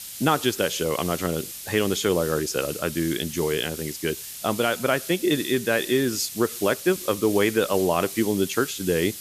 not just that show. I'm not trying to hate on the show, like I already said. I, I do enjoy it and I think it's good. Um, but I, but I think it, it, that is reflective of the way that a lot of people in the church today